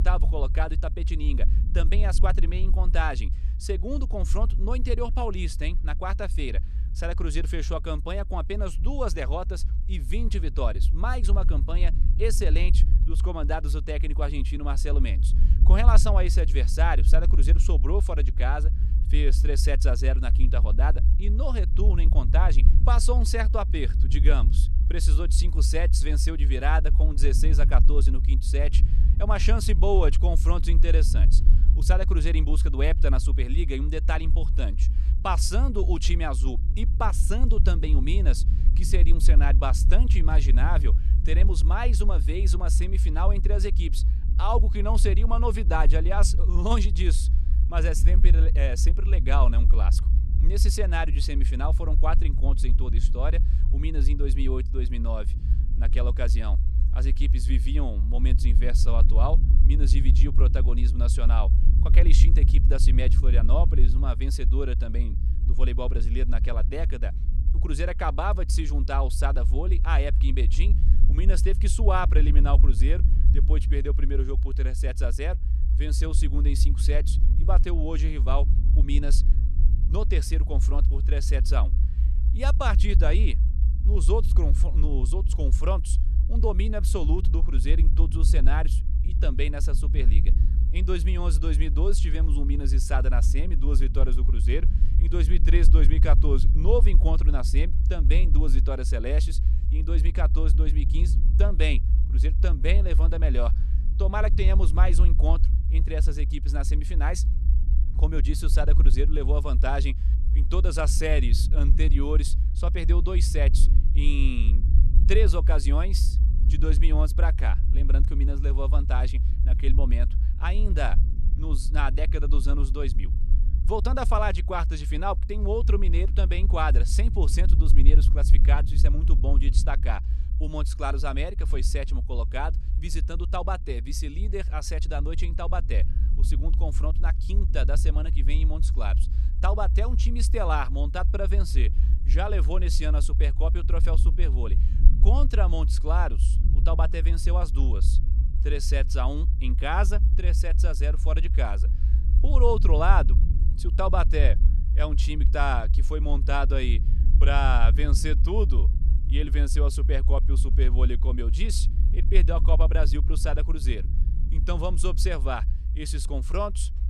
colocado Itapetininga, também às quatro e meia Em contagem, segundo confronto No interior paulista, hein? na quarta-feira Sara Cruzeiro fechou a campanha Com apenas duas derrotas e vinte vitórias Mais uma campanha excelente Dos comandados do técnico argentino Marcelo Mendes, com relação a esse adversário Sara Cruzeiro sobrou fora de casa Fez três sets a zero na quinta rodada E no retorno em contagem Passou um certo aperto, digamos. Precisou de 5 sets, venceu de virada com 16 a 14 no quinto set. É uma chance boa de confrontos interessantes. O Sala Cruzeiro em busca do Épta na Superliga e um detalhe importante. Passando o time azul e passando também o Minas, que seria um cenário bastante imaginável, teremos mais uma vez uma semifinal entre as equipes, algo que não seria uma novidade. Aliás, longe disso. Mas é sempre, é, sempre legal, né? Um clássico. Nesse cenário de semifinal foram quatro encontros em toda a história. O Minas, em 2008 e 2009, naquela ocasião, as equipes viviam momentos inversos ao atual. O Minas dividia o protagonismo nacional com aquela extinta equipe da de Florianópolis, uma vencedora também do voleibol brasileiro naquela década. O Cruzeiro acabava de se juntar ao Sada Vôlei, à época em Betim. O Minas teve que suar para eliminar o Cruzeiro, depois de perder o primeiro jogo por 3 a 0 venceu o segundo em 5 sets e bateu hoje rival, o Minas. No terceiro confronto por 3 sets a 1 E a partir daí, nos outros, confr- nos outros confrontos, um domínio absoluto do Cruzeiro em todos os cenários e também nessa Superliga. Em 2011 e 2012, tivemos um Minas e Sada na SEMI, duas vitórias do Cruzeiro. Em 2013 e 2014, novo encontro na SEMI, também duas vitórias celestes. E em 2014 e 2015, também. Cruzeiro também levando a melhor. Tomara que tenhamos mais um encontro entre essas equipes nas semifinais. Como eu disse, o Sada Cruzeiro levou a vantagem em todas as séries anteriores, só perdeu dois sets em três ocasiões de 2011 para cá. Lembrando que o Minas levou a vantagem naquele momento, ainda na década dos anos 2000. Voltando a falar de quartas de final, que tem um outro mineiro também em quadra. 100% dos mineiros classificados, isso é muito bom de destacar. O Montes Claros América foi sétimo colocado, visitando o Taubaté, vice-líder às sete da noite em Taubaté. O segundo confronto na quinta da semana que vem em Montes Claros. Taubaté é um time estelar, montado para vencer. Já levou nesse ano a Supercopa e o Troféu Super Vôlei. Contra Montes Claros, o Taubaté venceu as duas: 37 a 1 em casa, 37 a 0 fora de casa. Por outro lado. Se o Taubaté é um time que, tá, que foi montado aí para vencer tudo e ele venceu a Supercopa e o Supervôlei, como eu disse, ele perdeu a Copa Brasil para o Sada Cruzeiro. Então vamos observar esses confrontos,